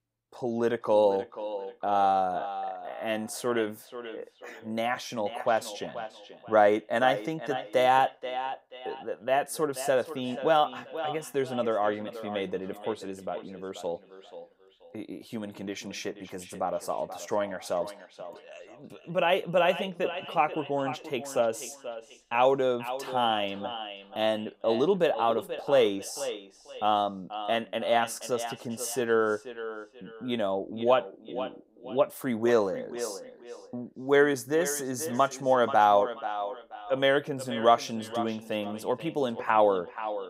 Political, uh, and sort of national question, right? And I think that, that that that sort of set a theme. Well, I guess there's another argument to be made that it, of course, it is about universal human condition shit because it's about us all destroying ourselves. But, but I, but I think that Clockwork Orange takes us out of time and a little bit out of place, um, and and asks us to consider you know, what what free will is. Whereas this is much more about Americans and Russians doing things or people in power,